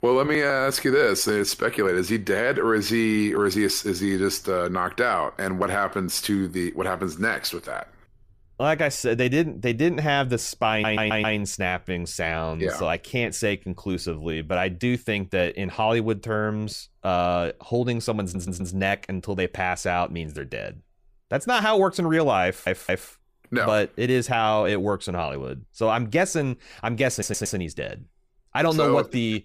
Well, let me ask you this: speculate—is he dead, or is he, or is he, is he just uh, knocked out? And what happens to the, what happens next with that? Like I said, they didn't—they didn't have the spine snapping sound, yeah. so I can't say conclusively. But I do think that in Hollywood terms, uh, holding someone's neck until they pass out means they're dead. That's not how it works in real life, no. but it is how it works in Hollywood. So I'm guessing—I'm guessing he's dead. I don't so, know what the.